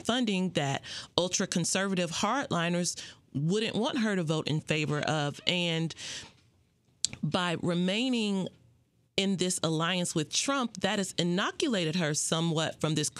funding that ultra conservative hardliners wouldn't want her to vote in favor of. And by remaining in this alliance with Trump, that has inoculated her somewhat from this